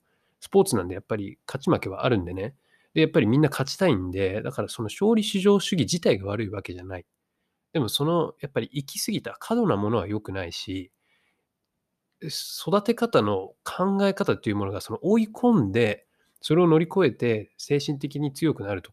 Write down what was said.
。スポーツなんでやっぱり勝ち負けはあるんでね。で、やっぱりみんな勝ちたいんで、だからその勝利至上主義自体が悪いわけじゃない。でもそのやっぱり行き過ぎた過度なものは良くないし育て方の考え方というものがその追い込んでそれを乗り越えて精神的に強くなると